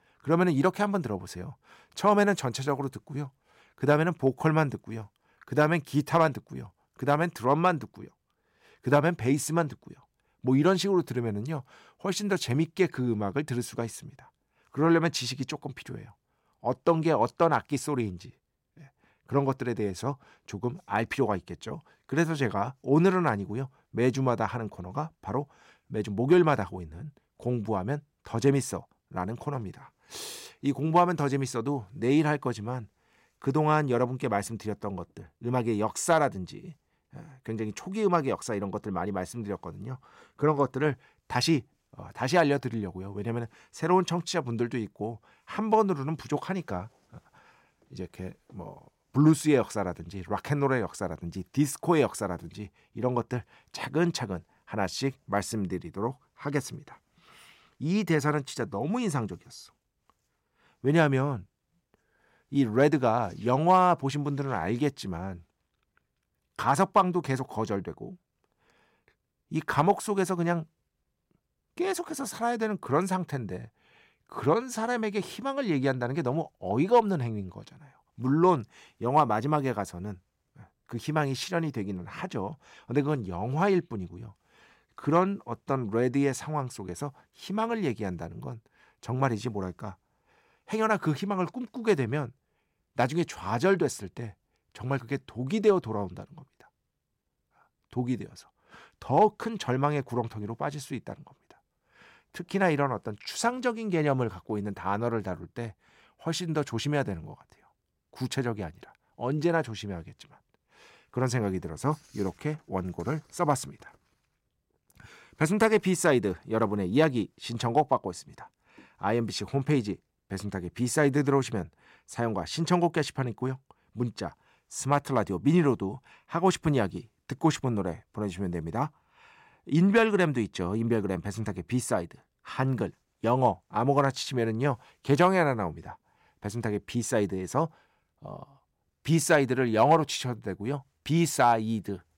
그러면 이렇게 한번 들어보세요. 처음에는 전체적으로 듣고요. 그 다음에는 보컬만 듣고요. 그 다음엔 기타만 듣고요. 그 다음엔 드럼만 듣고요. 그 다음엔 베이스만 듣고요. 뭐 이런 식으로 들으면요 훨씬 더 재밌게 그 음악을 들을 수가 있습니다. 그러려면 지식이 조금 필요해요. 어떤 게 어떤 악기 소리인지. 그런 것들에 대해서 조금 알 필요가 있겠죠. 그래서 제가 오늘은 아니고요 매주마다 하는 코너가 바로 매주 목요일마다 하고 있는 공부하면 더 재밌어라는 코너입니다. 이 공부하면 더 재밌어도 내일 할 거지만 그 동안 여러분께 말씀드렸던 것들 음악의 역사라든지 굉장히 초기 음악의 역사 이런 것들 많이 말씀드렸거든요. 그런 것들을 다시 다시 알려드리려고요. 왜냐하면 새로운 청취자분들도 있고 한 번으로는 부족하니까 이제 이렇게 뭐. 블루스의 역사라든지 락앤롤의 역사라든지 디스코의 역사라든지 이런 것들 차근차근 하나씩 말씀드리도록 하겠습니다. 이 대사는 진짜 너무 인상적이었어. 왜냐하면 이 레드가 영화 보신 분들은 알겠지만 가석방도 계속 거절되고 이 감옥 속에서 그냥 계속해서 살아야 되는 그런 상태인데 그런 사람에게 희망을 얘기한다는 게 너무 어이가 없는 행위인 거잖아요. 물론, 영화 마지막에 가서는 그 희망이 실현이 되기는 하죠. 근데 그건 영화일 뿐이고요. 그런 어떤 레드의 상황 속에서 희망을 얘기한다는 건 정말이지, 뭐랄까. 행여나 그 희망을 꿈꾸게 되면 나중에 좌절됐을 때 정말 그게 독이 되어 돌아온다는 겁니다. 독이 되어서 더큰 절망의 구렁텅이로 빠질 수 있다는 겁니다. 특히나 이런 어떤 추상적인 개념을 갖고 있는 단어를 다룰 때 훨씬 더 조심해야 되는 것 같아요. 구체적이 아니라 언제나 조심해야겠지만 그런 생각이 들어서 이렇게 원고를 써봤습니다. 배송탁의 비사이드 여러분의 이야기 신청곡 받고 있습니다. IMBC 홈페이지 배송탁의 비사이드 들어오시면 사용과 신청곡 게시판이 있고요. 문자, 스마트 라디오, 미니로도 하고 싶은 이야기 듣고 싶은 노래 보내주시면 됩니다. 인별그램도 있죠. 인별그램 배송탁의 비사이드 한글, 영어, 아무거나 치시면은요. 계정이 하나 나옵니다. 배송탁의 비사이드에서 비사이드를 어, 영어로 치셔도 되고요 비사이드